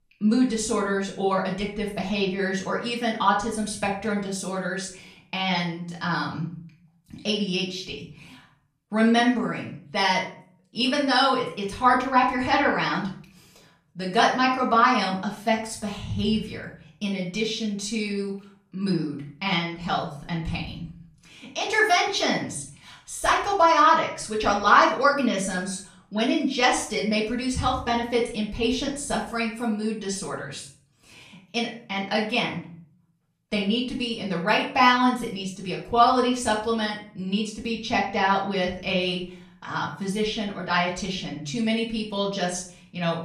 mood disorders or addictive behaviors or even autism spectrum disorders and um, ADHD. Remembering that even though it, it's hard to wrap your head around the gut microbiome affects behavior in addition to mood and health and pain interventions psychobiotics which are live organisms when ingested may produce health benefits in patients suffering from mood disorders in, and again they need to be in the right balance it needs to be a quality supplement needs to be checked out with a uh, physician or dietitian too many people just you know